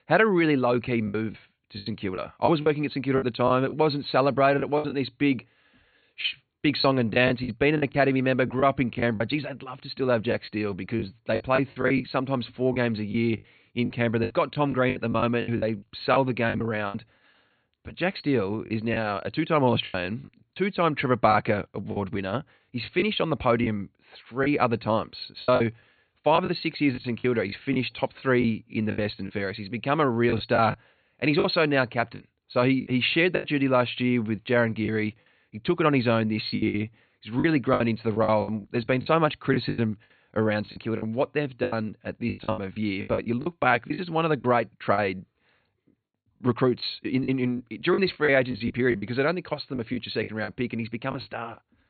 Had a really low key move to St Kilda. I was working at St Kilda at the time. It wasn't celebrated. It wasn't this big, big song and dance. He's been an academy member. Grew up in Canberra. Geez, I'd love to still have Jack Steele because they play three, sometimes four games a year in Canberra. They've got Tom Green at the moment, who they sell the game around. But Jack Steele is now a two time All Australian two-time Trevor Barker award winner. He's finished on the podium three other times. So five of the six years at St Kilda, he's finished top three in the best and fairest. He's become a real star and he's also now captain. So he, he shared that duty last year with Jaron Geary. He took it on his own this year. He's really grown into the role and there's been so much criticism around St Kilda and what they've done at this time of year. But you look back, this is one of the great trade recruits in, in, in, during this free agency period because it only costs them a future second round pick and he's become a star.